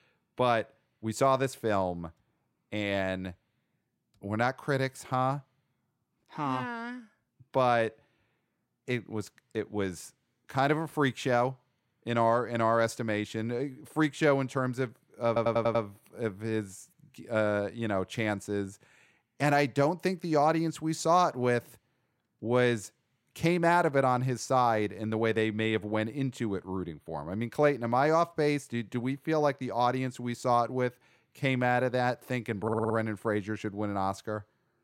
But we saw this film, and we're not critics, huh? Huh. But it was it was kind of a freak show, in our in our estimation, a freak show in terms of of of his uh, you know chances. And I don't think the audience we saw it with was came out of it on his side in the way they may have went into it rooting for him. I mean, Clayton, am I off base? Do do we feel like the audience we saw it with came out of that thinking Brendan Frazier should win an Oscar?